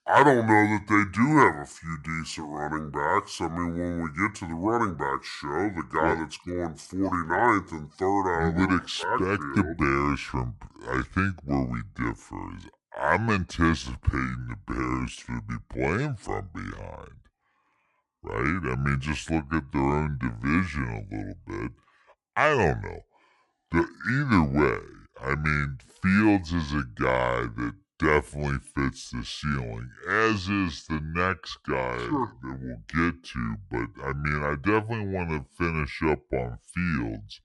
I don't know that they do have a few decent running backs. I mean, when we get to the running back show, the guy well, that's going 49th and third out of the You would expect backfield. the Bears from, I think where we differ is I'm anticipating the Bears to be playing from behind, right? I mean, just look at their own division a little bit. I don't know. the Either way, I mean, Fields is a guy that definitely fits the ceiling, as is the next guy sure. that we'll get to. But I mean, I definitely want to finish up on Fields